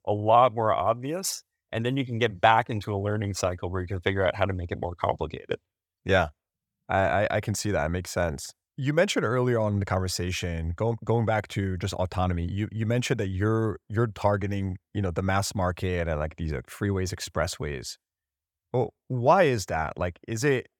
a lot more obvious, and then you can get back into a learning cycle where you can figure out how to make it more complicated. Yeah, I I can see that. It makes sense. You mentioned earlier on in the conversation, going going back to just autonomy. You you mentioned that you're you're targeting, you know, the mass market and like these like freeways, expressways. Well, why is that? Like, is it?